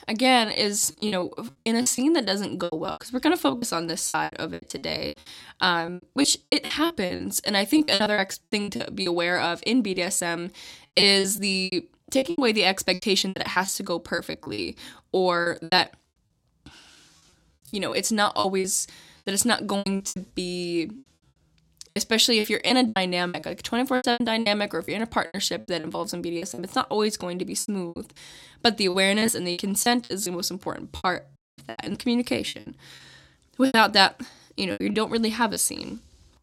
again is you know in a scene that doesn't go well because we're gonna focus on this side of it today, um, which it happens. And I think another ex- thing to be aware of in BDSM is the taking away the expectation that it has to go perfectly or that you know it's not always that it's not going to be especially if you're in a dynamic like a 24-7 dynamic or if you're in a partnership that involves BDSM, it's not always going to be smooth but the awareness and the consent is the most important part that and the communication without that you know you don't really have a scene